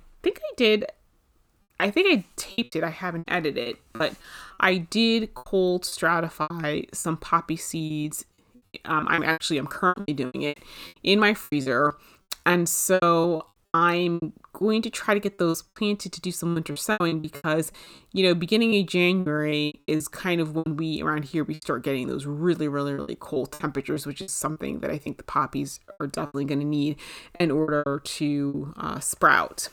think I did, I think I taped it. I haven't edited it, but. I did cold stratify some poppy seeds. Um, I'm actually I'm currently doing it in my freezer. and so I'm going to try to get those planted to do some winter sowing because you know beginning of January is kind of when we around here we start getting those really really, really cold temperatures, which is something that I think the poppies are definitely going to need in order to uh, sprout.